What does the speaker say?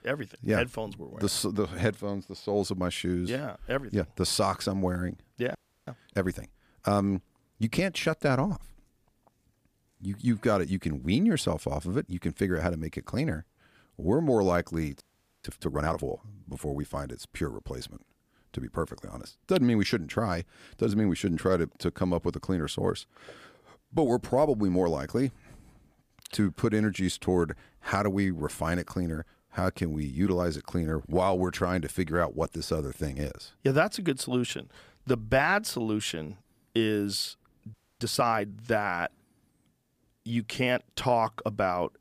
Everything. Yeah. Headphones were. Wearing. The, the headphones, the soles of my shoes. Yeah. Everything. Yeah. The socks I'm wearing. Yeah. Everything. Um, you can't shut that off. You, you've got it you can wean yourself off of it you can figure out how to make it cleaner we're more likely to to run out of oil before we find it's pure replacement to be perfectly honest doesn't mean we shouldn't try doesn't mean we shouldn't try to, to come up with a cleaner source but we're probably more likely to put energies toward how do we refine it cleaner how can we utilize it cleaner while we're trying to figure out what this other thing is yeah that's a good solution the bad solution is decide that you can't talk about